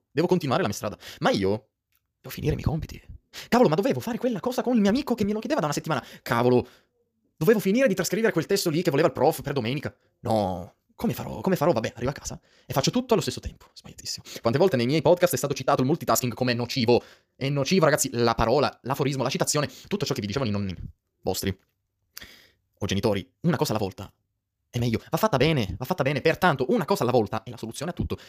devo continuare la mia strada. Ma io devo finire i miei compiti. Cavolo, ma dovevo fare quella cosa con il mio amico che me lo chiedeva da una settimana. Cavolo... Dovevo finire di trascrivere quel testo lì che voleva il prof per domenica. No. Come farò? Come farò? Vabbè, arrivo a casa e faccio tutto allo stesso tempo. Sbagliatissimo. Quante volte nei miei podcast è stato citato il multitasking come nocivo? È nocivo, ragazzi. La parola, l'aforismo, la citazione, tutto ciò che vi dicevano i nonni vostri o genitori, una cosa alla volta. È meglio, va fatta bene, va fatta bene, pertanto una cosa alla volta è la soluzione a tutto.